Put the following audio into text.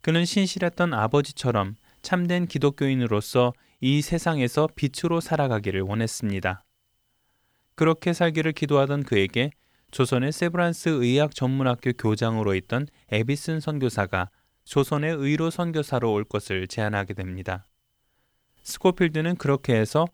그는 신실했던 아버지처럼 참된 기독교인으로서 이 세상에서 빛으로 살아가기를 원했습니다. 그렇게 살기를 기도하던 그에게 조선의 세브란스 의학전문학교 교장으로 있던 에비슨 선교사가 조선의 의로 선교사로 올 것을 제안하게 됩니다. 스코필드는 그렇게 해서